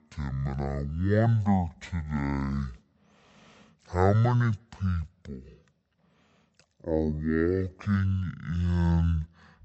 him. And I wonder today how many people. Are walking in